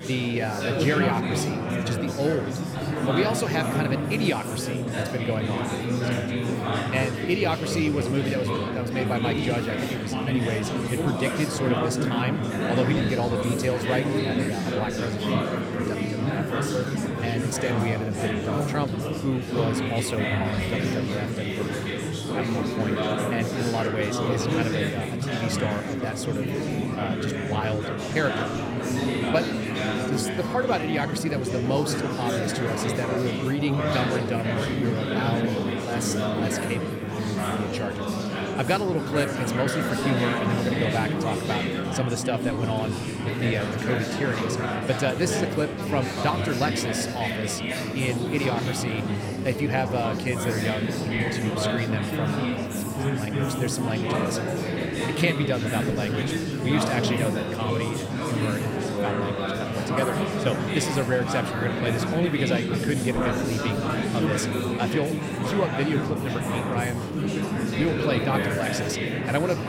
the uh, the geri-ocracy, which is the old but we also have kind of an idiocracy that's been going on in this country and Idiocracy was a movie that was that was made by Mike Judge. I think it was in many ways it predicted sort of this time, although he didn't get all the details right. He had a, a black president who was a former WWF wrestler, and instead we ended up getting Donald Trump, who was also on WWF WWE at one point, and in a lot of ways is kind of a, a TV star of that sort of uh, just wild character. But this, the part about idiocracy that was the most obvious to us is that we were breeding dumber and dumber, and we were allowing less and less capable people to be in charge of things. I've got a little clip. It's mostly for humor, and then we're going to go back and talk about some of the stuff that went on with the uh, the COVID tyrannies. But uh, this is a clip from Doctor Lexis' office in Idiocracy. If you have uh, kids that are young and you need to screen them from some some language, there's some language in this. It, it can't be done without the language. We used to actually know that comedy and humor and some foul language kind of went together. So, this is a rare exception. We're going to play this only because I, I couldn't get a good bleeping of this. Uh, if you'll cue up video clip number eight, Ryan, we will play Dr. Lexus. And I want to